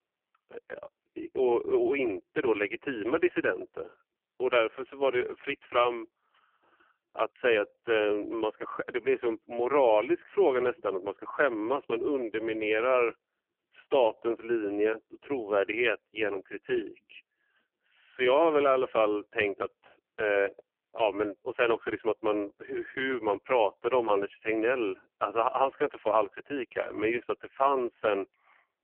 Uh, och, och inte då legitima dissidenter. och Därför så var det fritt fram att säga att uh, man ska... Det blev som en moralisk fråga nästan, att man ska skämmas, man underminerar statens linje och trovärdighet genom kritik. Så jag har väl i alla fall tänkt att, eh, ja, men, och sen också liksom att man, hur, hur man pratade om Anders Tegnell, alltså, han ska inte få all kritik här, men just att det fanns en,